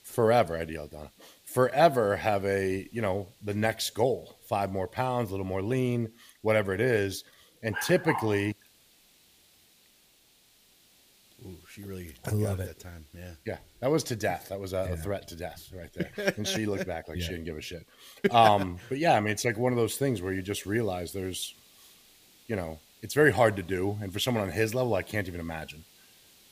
forever, I'd yell at Donna, forever have a, you know, the next goal five more pounds, a little more lean, whatever it is. And wow. typically, Ooh, she really i love that time yeah yeah that was to death that was a, yeah. a threat to death right there and she looked back like yeah. she didn't give a shit um, but yeah i mean it's like one of those things where you just realize there's you know it's very hard to do and for someone on his level i can't even imagine